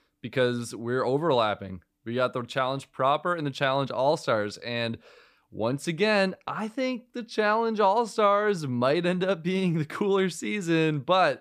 because we're overlapping. We got the challenge proper and the challenge all stars. And. Once again, I think the challenge all-stars might end up being the cooler season, but